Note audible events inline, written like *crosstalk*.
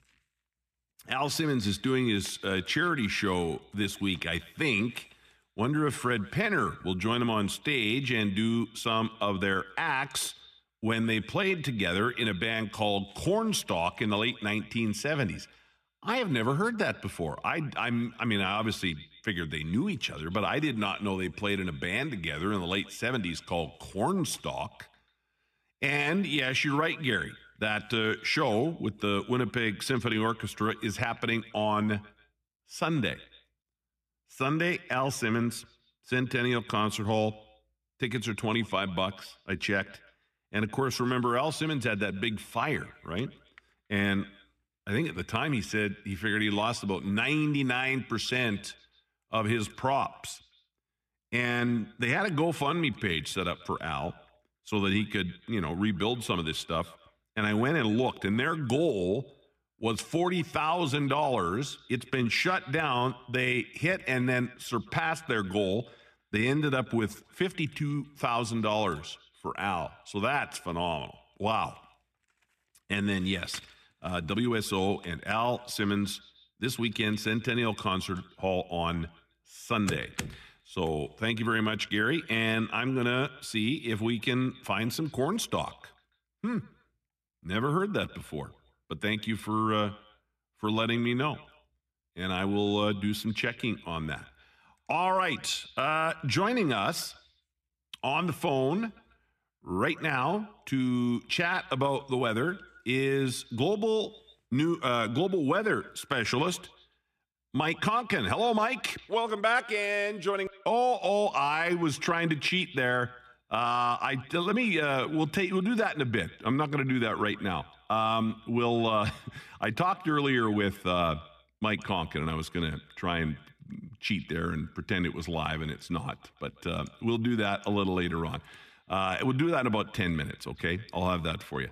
al simmons is doing his uh, charity show this week i think Wonder if Fred Penner will join them on stage and do some of their acts when they played together in a band called Cornstalk in the late 1970s. I have never heard that before. I, I'm, I mean, I obviously figured they knew each other, but I did not know they played in a band together in the late 70s called Cornstalk. And yes, you're right, Gary. That uh, show with the Winnipeg Symphony Orchestra is happening on Sunday. Sunday, Al Simmons, Centennial Concert Hall. Tickets are 25 bucks. I checked. And of course, remember, Al Simmons had that big fire, right? And I think at the time he said he figured he lost about 99% of his props. And they had a GoFundMe page set up for Al so that he could, you know, rebuild some of this stuff. And I went and looked, and their goal. Was $40,000. It's been shut down. They hit and then surpassed their goal. They ended up with $52,000 for Al. So that's phenomenal. Wow. And then, yes, uh, WSO and Al Simmons this weekend, Centennial Concert Hall on Sunday. So thank you very much, Gary. And I'm going to see if we can find some cornstalk. Hmm. Never heard that before. But thank you for uh, for letting me know, and I will uh, do some checking on that. All right, uh, joining us on the phone right now to chat about the weather is global new uh, global weather specialist Mike Conkin. Hello, Mike, welcome back and joining. Oh, oh, I was trying to cheat there. Uh I let me uh we'll take we'll do that in a bit. I'm not going to do that right now. Um we'll uh *laughs* I talked earlier with uh Mike Conkin and I was going to try and cheat there and pretend it was live and it's not, but uh we'll do that a little later on. Uh we'll do that in about 10 minutes, okay? I'll have that for you.